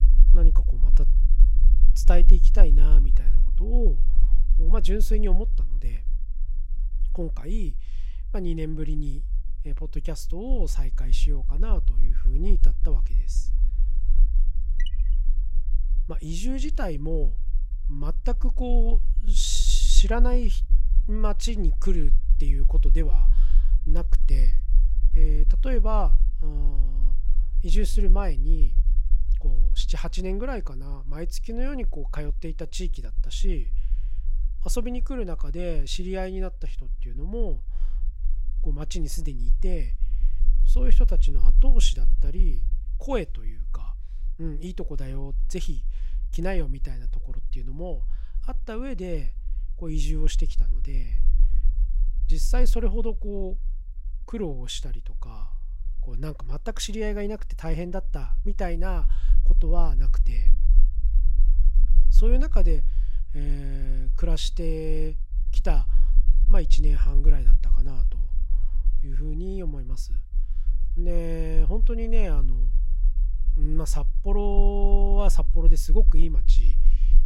何かこうまた伝えていきたいなみたいなことをまあ純粋に思ったので今回2年ぶりにポッドキャストを再開しようかなというふうに至ったわけです。移住自体も全くこう知らない町に来るっていうことではなくてえ例えば移住する前に78年ぐらいかな毎月のようにこう通っていた地域だったし遊びに来る中で知り合いになった人っていうのも町にすでにいてそういう人たちの後押しだったり声というか「うんいいとこだよぜひ」ないよみたいなところっていうのもあった上でこう移住をしてきたので実際それほどこう苦労をしたりとか,こうなんか全く知り合いがいなくて大変だったみたいなことはなくてそういう中でえ暮らしてきたまあ1年半ぐらいだったかなというふうに思います。本当にねあのま札幌札幌でですすごくいい町だ